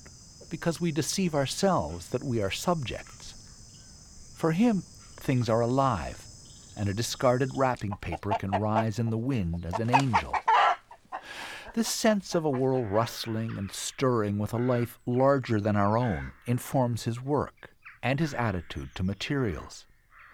because we deceive ourselves that we are subjects. For him, things are alive, and a discarded wrapping paper can rise in the wind as an angel. This sense of a world rustling and stirring with a life larger than our own informs his work and his attitude to materials.